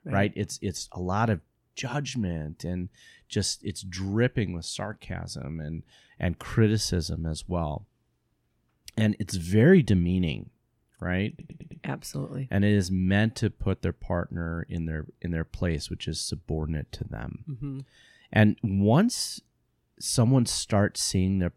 right? It's it's a lot of judgment and just it's dripping with sarcasm and and criticism as well. And it's very demeaning, right? Absolutely. And it is meant to put their partner in their in their place, which is subordinate to them. Mm-hmm. And once someone starts seeing their